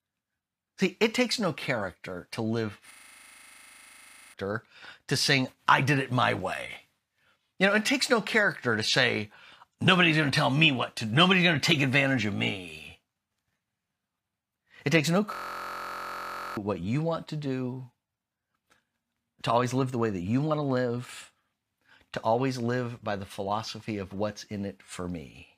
See, it takes no character to live for character to sing, "I did it my way." You know, it takes no character to say, "Nobody's going to tell me what to." Nobody's going to take advantage of me. It takes no courage what you want to do. To always live the way that you want to live, to always live by the philosophy of what's in it for me.